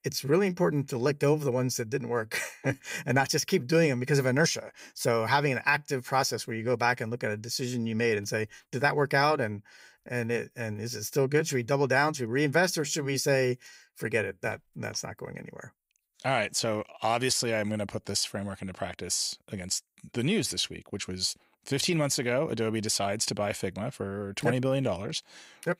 It's really important to lick over the ones that didn't work and not just keep doing them because of inertia. So having an active process where you go back and look at a decision you made and say, did that work out? And and it, and is it still good? Should we double down? Should we reinvest, or should we say, forget it, that that's not going anywhere? All right. So obviously I'm gonna put this framework into practice against the news this week, which was 15 months ago, Adobe decides to buy Figma for $20 yep. billion. Dollars. Yep.